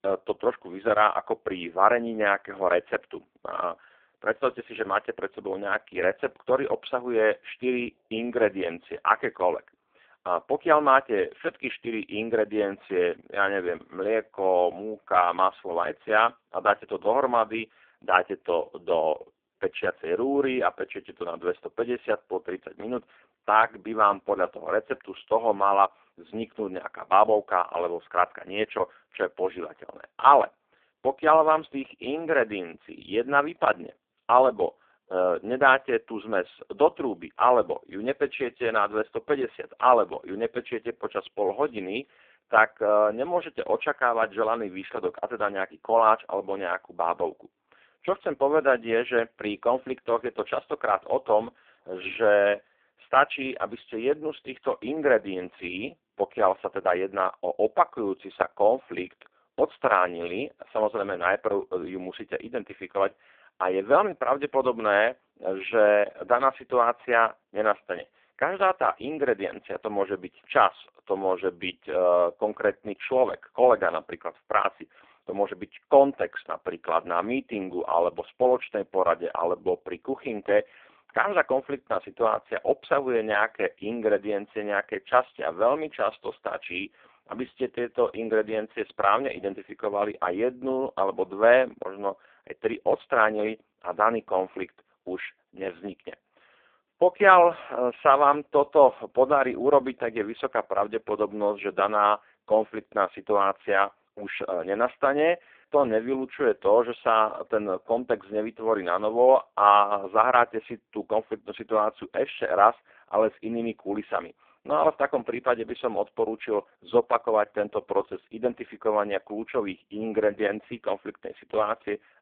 to trošku vyzerá ako pri varení nejakého receptu. A predstavte si, že máte pred sebou nejaký recept, ktorý obsahuje 4 ingrediencie, akékoľvek. A pokiaľ máte všetky 4 ingrediencie, ja neviem, mlieko, múka, maslo, vajcia a dáte to dohromady, dáte to do pečiacej rúry a pečiete to na 250 po 30 minút, tak by vám podľa toho receptu z toho mala vzniknúť nejaká bábovka alebo zkrátka niečo, čo je požívateľné. Ale pokiaľ vám z tých ingrediencií jedna vypadne, alebo e, nedáte tú zmes do trúby, alebo ju nepečiete na 250, alebo ju nepečiete počas pol hodiny, tak e, nemôžete očakávať želaný výsledok, a teda nejaký koláč alebo nejakú bábovku. Čo chcem povedať je, že pri konfliktoch je to častokrát o tom, že stačí, aby ste jednu z týchto ingrediencií, pokiaľ sa teda jedná o opakujúci sa konflikt, odstránili. Samozrejme, najprv ju musíte identifikovať a je veľmi pravdepodobné, že daná situácia nenastane. Každá tá ingrediencia, to môže byť čas, to môže byť e, konkrétny človek, kolega napríklad v práci, to môže byť kontext napríklad na mítingu alebo spoločnej porade alebo pri kuchynke, Každá konfliktná situácia obsahuje nejaké ingrediencie, nejaké časti a veľmi často stačí, aby ste tieto ingrediencie správne identifikovali a jednu alebo dve, možno aj tri odstránili a daný konflikt už nevznikne. Pokiaľ sa vám toto podarí urobiť, tak je vysoká pravdepodobnosť, že daná konfliktná situácia už nenastane. To nevylučuje to, že sa ten kontext nevytvorí na novo a zahráte si tú konfliktnú situáciu ešte raz, ale s inými kulisami. No ale v takom prípade by som odporúčil zopakovať tento proces identifikovania kľúčových ingrediencií konfliktnej situácie